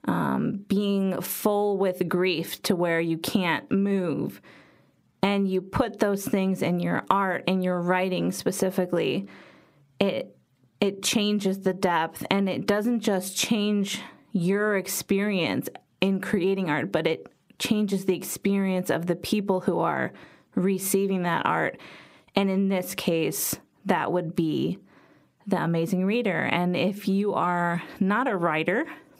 um, being full with grief to where you can't move and you put those things in your art and your writing specifically it it changes the depth and it doesn't just change your experience in creating art but it changes the experience of the people who are receiving that art and in this case that would be the amazing reader and if you are not a writer